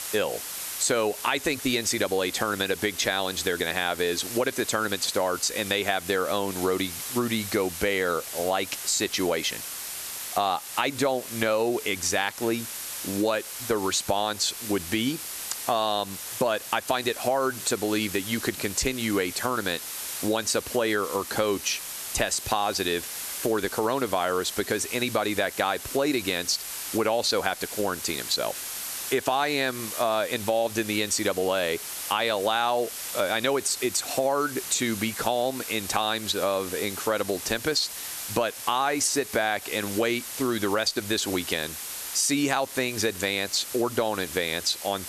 ill. So I think the NCAA tournament, a big challenge they're going to have is what if the tournament starts and they have their own Rudy, Rudy Gobert like situation? Uh, I don't know exactly what the response would be. Um, but I find it hard to believe that you could continue a tournament once a player or coach tests positive for the coronavirus, because anybody that guy played against would also have to quarantine himself. If I am uh, involved in the NCAA, I allow. Uh, I know it's it's hard to be calm in times of incredible tempest, but I sit back and wait through the rest of this weekend see how things advance or don't advance on